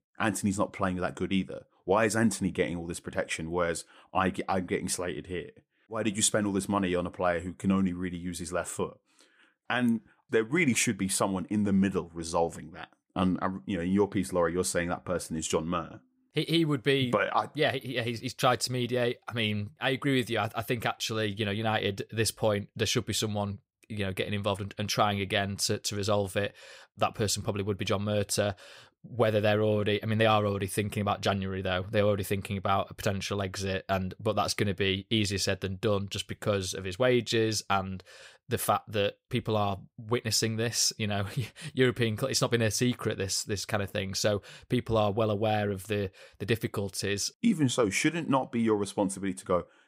Anthony's not playing that good either. Why is Anthony getting all this protection? Whereas I get, I'm getting slated here. Why did you spend all this money on a player who can only really use his left foot? And there really should be someone in the middle resolving that. And you know, in your piece, Laurie, you're saying that person is John Murray. He, he would be But I, Yeah, he's tried to mediate. I mean, I agree with you. I think actually, you know, United at this point, there should be someone, you know, getting involved and trying again to to resolve it. That person probably would be John Murta whether they're already, i mean, they are already thinking about january though. they're already thinking about a potential exit and but that's going to be easier said than done just because of his wages and the fact that people are witnessing this, you know, european, it's not been a secret this this kind of thing. so people are well aware of the the difficulties. even so, shouldn't it not be your responsibility to go,